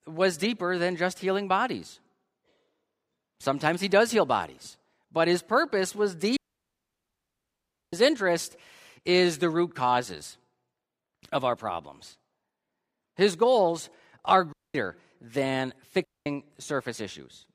was deeper than just healing bodies, sometimes He does heal bodies. But his purpose was deeper His interest is the root causes of our problems. His goals are greater than fixing surface issues.